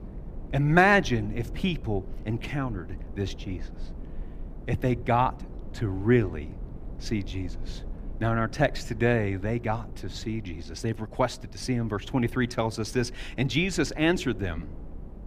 imagine if people encountered this jesus if they got to really see jesus now in our text today they got to see jesus they've requested to see him verse 23 tells us this and jesus answered them